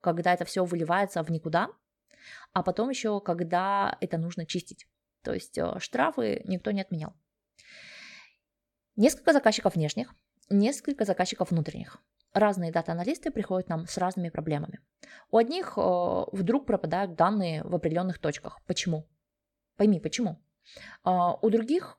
когда это все выливается в никуда, а потом еще, когда это нужно чистить. То есть э, штрафы никто не отменял. Несколько заказчиков внешних, несколько заказчиков внутренних. Разные дата аналисты приходят нам с разными проблемами. У одних э, вдруг пропадают данные в определенных точках. Почему? Пойми, почему. Uh, у других